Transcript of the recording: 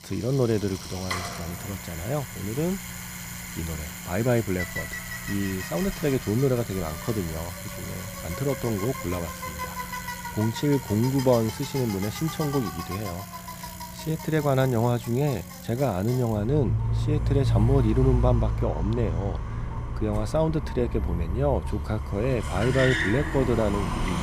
이런 노래들을 그동안 많이 들었잖아요. 오늘은 이 노래 바이바이 블랙버드 이 사운드 트랙에 좋은 노래가 되게 많거든요. 그중에 안 들었던 곡 골라봤습니다. 0709번 쓰시는 분의 신청곡이기도 해요. 시애틀에 관한 영화 중에 제가 아는 영화는 시애틀의 잠못 이루는 밤밖에 없네요. 그 영화 사운드 트랙에 보면요. 조카커의 바이 바이 블랙버드라는 곡이